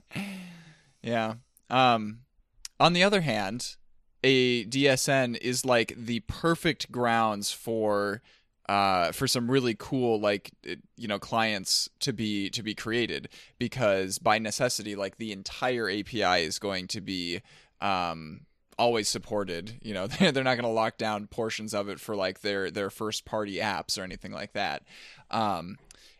yeah. Um. On the other hand, a DSN is, like, the perfect grounds for... Uh, for some really cool like you know clients to be to be created because by necessity like the entire api is going to be um always supported you know they're not going to lock down portions of it for like their their first party apps or anything like that um